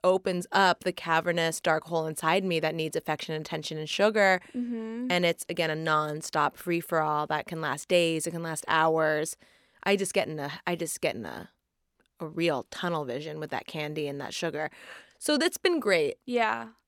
opens up the cavernous dark hole inside me that needs affection and attention and sugar. Mm-hmm. and it's again a non-stop free-for-all that can last days it can last hours i just get in the i just get in the. A real tunnel vision with that candy and that sugar, so that's been great. Yeah,